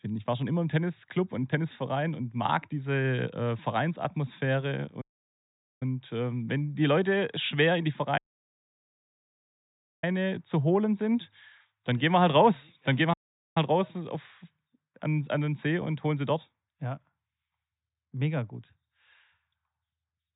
Ich war schon immer im Tennisclub und Tennisverein und mag diese äh, Vereinsatmosphäre. Und ähm, wenn die Leute schwer in die Vereine zu holen sind, dann gehen wir halt raus. Dann gehen wir halt raus auf, an, an den See und holen sie dort. Ja, mega gut.